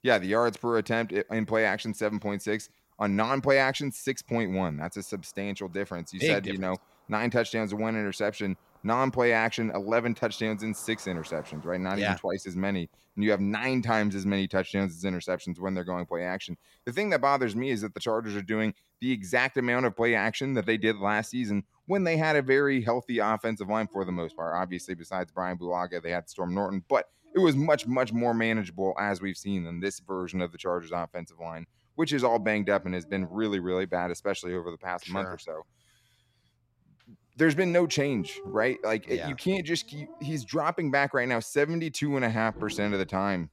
yeah, the yards per attempt in play action, 7.6. On non play action, 6.1. That's a substantial difference. You Big said, difference. you know, Nine touchdowns and one interception, non play action, 11 touchdowns and six interceptions, right? Not yeah. even twice as many. And you have nine times as many touchdowns as interceptions when they're going play action. The thing that bothers me is that the Chargers are doing the exact amount of play action that they did last season when they had a very healthy offensive line for the most part. Obviously, besides Brian Bulaga, they had Storm Norton, but it was much, much more manageable as we've seen than this version of the Chargers offensive line, which is all banged up and has been really, really bad, especially over the past sure. month or so there's been no change right like yeah. you can't just keep he's dropping back right now 72 and a half percent of the time